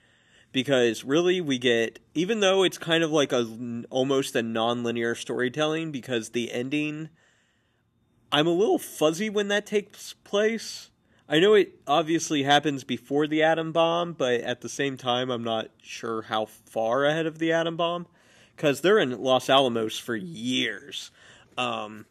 Because really, we get even though it's kind of like a almost a nonlinear storytelling because the ending, I'm a little fuzzy when that takes place. I know it obviously happens before the atom bomb, but at the same time, I'm not sure how far ahead of the atom bomb, because they're in Los Alamos for years, um,